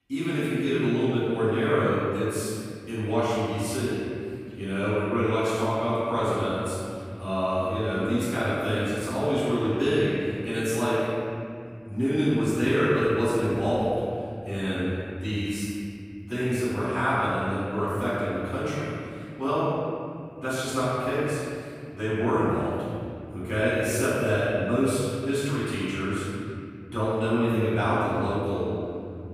even if you get it a little bit more narrow it's in washington d.c. you know everybody likes to talk about the presidents uh, you know these kind of things it's always really big and it's like noonan was there but it wasn't involved in these things that were happening that were affecting the country well that's just not the case. They were involved, okay. Except that most history teachers don't know anything about the local